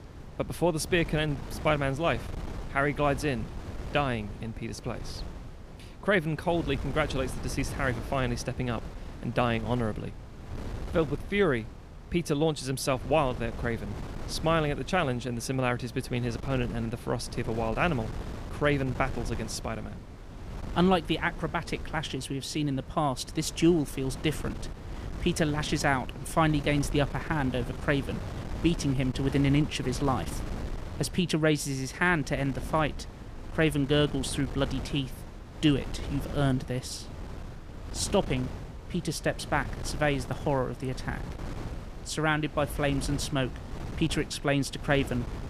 but before the spear can end spider-man's life harry glides in dying in peter's place craven coldly congratulates the deceased harry for finally stepping up and dying honorably filled with fury peter launches himself wildly at craven smiling at the challenge and the similarities between his opponent and the ferocity of a wild animal craven battles against spider-man Unlike the acrobatic clashes we have seen in the past, this duel feels different. Peter lashes out and finally gains the upper hand over Craven, beating him to within an inch of his life. As Peter raises his hand to end the fight, Craven gurgles through bloody teeth, Do it, you've earned this. Stopping, Peter steps back and surveys the horror of the attack. Surrounded by flames and smoke, Peter explains to Craven